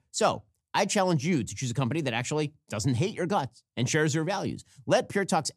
So. I challenge you to choose a company that actually doesn't hate your guts and shares your values. Let Pure Talk's